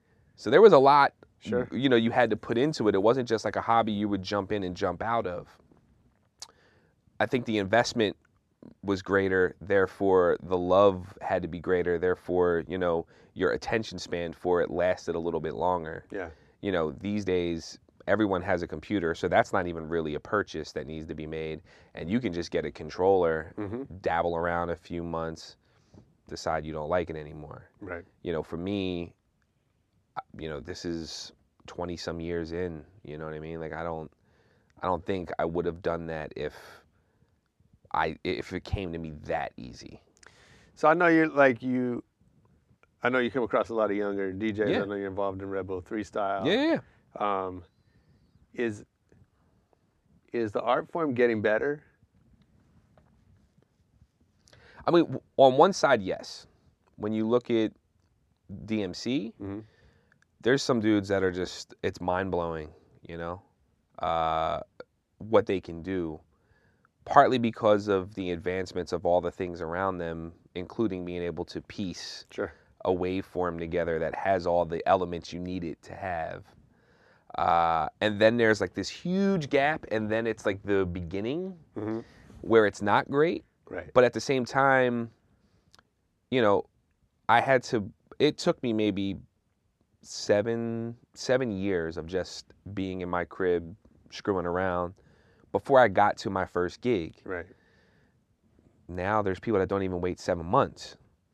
So there was a lot. Sure. you know you had to put into it it wasn't just like a hobby you would jump in and jump out of i think the investment was greater therefore the love had to be greater therefore you know your attention span for it lasted a little bit longer yeah you know these days everyone has a computer so that's not even really a purchase that needs to be made and you can just get a controller mm-hmm. dabble around a few months decide you don't like it anymore right you know for me you know, this is twenty some years in. You know what I mean? Like, I don't, I don't think I would have done that if, I if it came to me that easy. So I know you are like you. I know you come across a lot of younger DJs. Yeah. I know you're involved in Red Bull Three Style. Yeah, yeah. yeah. Um, is is the art form getting better? I mean, on one side, yes. When you look at DMC. Mm-hmm. There's some dudes that are just, it's mind-blowing, you know, uh, what they can do. Partly because of the advancements of all the things around them, including being able to piece sure. a waveform together that has all the elements you need it to have. Uh, and then there's, like, this huge gap, and then it's, like, the beginning mm-hmm. where it's not great. Right. But at the same time, you know, I had to, it took me maybe... Seven seven years of just being in my crib, screwing around, before I got to my first gig. Right. Now there's people that don't even wait seven months,